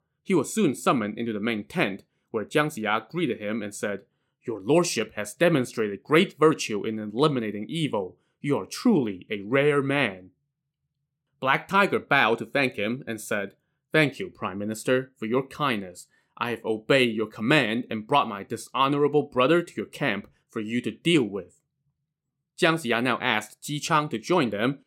He was soon summoned into the main tent, where Jiang Ziya greeted him and said, "Your lordship has demonstrated great virtue in eliminating evil. You are truly a rare man." Black Tiger bowed to thank him and said, "Thank you, Prime Minister, for your kindness." I have obeyed your command and brought my dishonorable brother to your camp for you to deal with. Jiang Ziya now asked Ji Chang to join them,